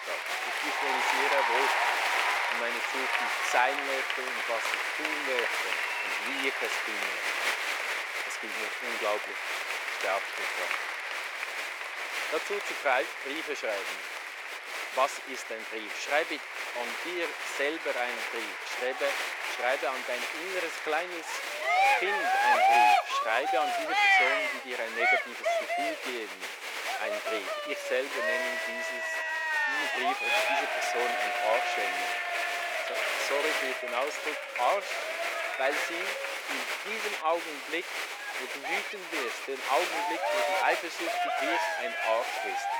Ich visualisiere, wo ich in meiner Zukunft sein werde und was ich tun werde und wie ich es tun werde. Es gibt mir unglaublich starke Kraft dazu zu Briefe schreiben. Was ist ein Brief? Schreibe an dir selber einen Brief, schreibe schreibe an dein inneres kleines Kind einen Brief, schreibe an diese Person, die dir ein negatives Gefühl geben, einen Brief. Ich selber nenne dieses, diesen Brief oder diese Person ein Arschengel. So, sorry für den Ausdruck Arsch, weil sie in diesem Augenblick wo du wütend wirst, dem Augenblick, wo du eifersüchtig wirst, ein Arsch ist.